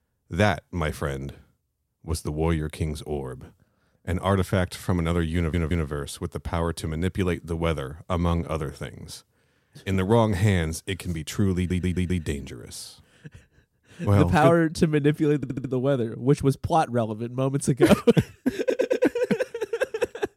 That, my friend, was the warrior king's orb. An artifact from another universe with the power to manipulate the weather, among other things. In the wrong hands it can be truly dangerous. Well, the power but, to manipulate the weather, which was plot relevant moments ago.